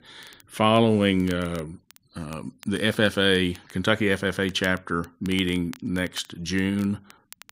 following uh, uh, the FFA, Kentucky FFA chapter meeting next